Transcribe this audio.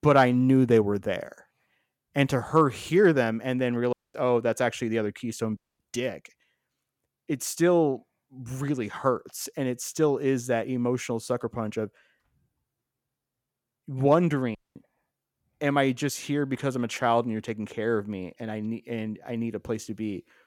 But I knew they were there. And to her hear them and then realize, oh, that's actually the other keystone dick. It still really hurts. And it still is that emotional sucker punch of wondering, am I just here because I'm a child and you're taking care of me and I need and I need a place to be?